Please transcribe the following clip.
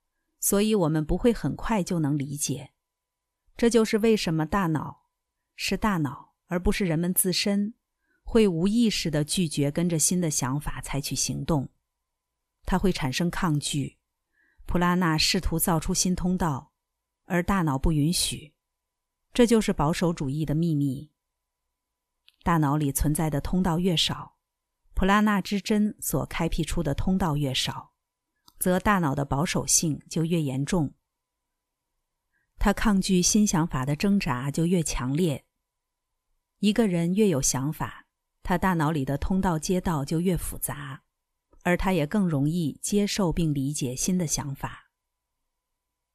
所以我们不会很快就能理解，这就是为什么大脑是大脑，而不是人们自身，会无意识地拒绝跟着新的想法采取行动，它会产生抗拒。普拉纳试图造出新通道，而大脑不允许，这就是保守主义的秘密。大脑里存在的通道越少，普拉纳之针所开辟出的通道越少。则大脑的保守性就越严重，他抗拒新想法的挣扎就越强烈。一个人越有想法，他大脑里的通道街道就越复杂，而他也更容易接受并理解新的想法